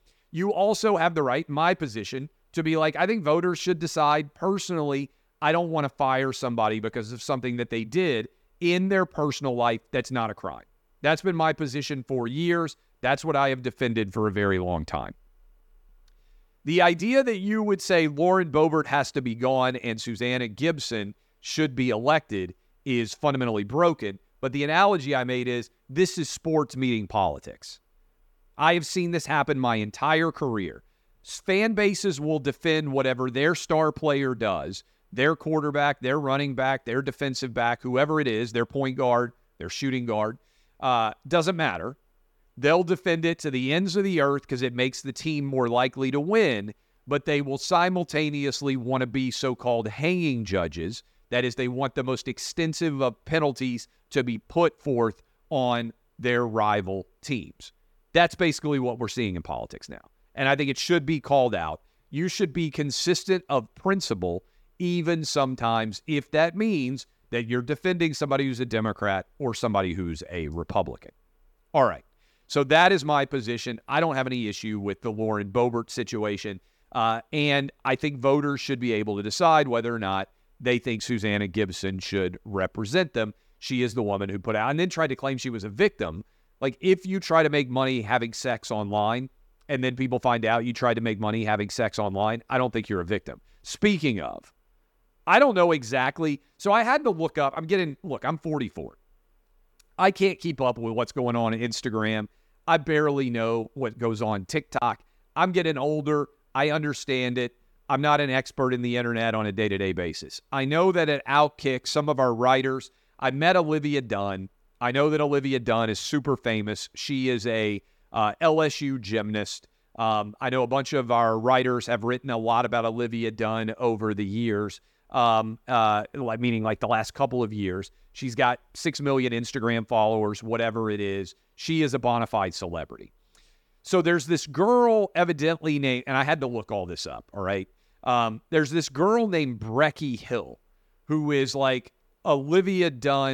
You also have the right, my position, to be like, I think voters should decide personally. I don't want to fire somebody because of something that they did in their personal life. That's not a crime. That's been my position for years. That's what I have defended for a very long time. The idea that you would say Lauren Bovert has to be gone and Susanna Gibson should be elected is fundamentally broken. But the analogy I made is this is sports meeting politics. I have seen this happen my entire career. Fan bases will defend whatever their star player does, their quarterback, their running back, their defensive back, whoever it is, their point guard, their shooting guard, uh, doesn't matter. They'll defend it to the ends of the earth because it makes the team more likely to win, but they will simultaneously want to be so called hanging judges. That is, they want the most extensive of penalties to be put forth on their rival teams. That's basically what we're seeing in politics now. And I think it should be called out. You should be consistent of principle, even sometimes if that means that you're defending somebody who's a Democrat or somebody who's a Republican. All right. So, that is my position. I don't have any issue with the Lauren Boebert situation. Uh, and I think voters should be able to decide whether or not they think Susanna Gibson should represent them. She is the woman who put out and then tried to claim she was a victim. Like, if you try to make money having sex online and then people find out you tried to make money having sex online, I don't think you're a victim. Speaking of, I don't know exactly. So, I had to look up. I'm getting, look, I'm 44. I can't keep up with what's going on in Instagram i barely know what goes on tiktok i'm getting older i understand it i'm not an expert in the internet on a day-to-day basis i know that at outkicks some of our writers i met olivia dunn i know that olivia dunn is super famous she is a uh, lsu gymnast um, i know a bunch of our writers have written a lot about olivia dunn over the years um uh meaning like the last couple of years. She's got six million Instagram followers, whatever it is. She is a bona fide celebrity. So there's this girl evidently named and I had to look all this up, all right. Um, there's this girl named Brecky Hill, who is like Olivia